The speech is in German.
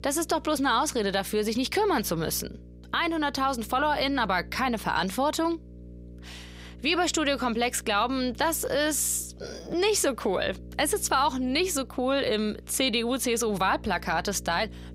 das ist doch bloß eine Ausrede dafür, sich nicht kümmern zu müssen. 100.000 Followerinnen, aber keine Verantwortung? Wir bei Studio Komplex glauben, das ist nicht so cool. Es ist zwar auch nicht so cool, im CDU-CSU-Wahlplakate-Style